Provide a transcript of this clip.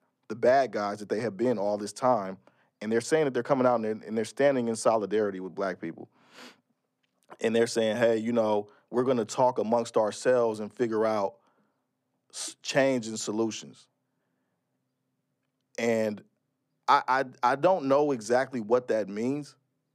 the bad guys that they have been all this time. And they're saying that they're coming out and they're, and they're standing in solidarity with black people. And they're saying, hey, you know, we're gonna talk amongst ourselves and figure out change and solutions. And I, I, I don't know exactly what that means